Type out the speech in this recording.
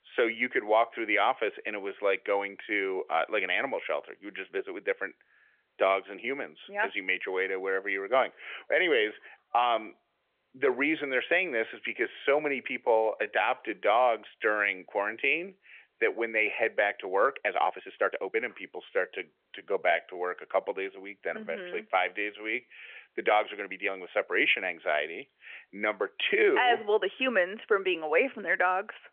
so you could walk through the office and it was like going to uh, like an animal shelter you would just visit with different dogs and humans because yeah. you made your way to wherever you were going anyways um the reason they're saying this is because so many people adopted dogs during quarantine that when they head back to work as offices start to open and people start to to go back to work a couple days a week, then mm-hmm. eventually five days a week. The dogs are gonna be dealing with separation anxiety. Number two, as will the humans from being away from their dogs.